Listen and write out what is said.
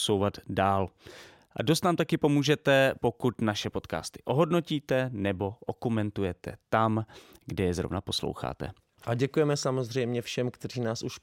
dál. A dost nám taky pomůžete, pokud naše podcasty ohodnotíte nebo okomentujete tam, kde je zrovna posloucháte. A děkujeme samozřejmě všem, kteří nás už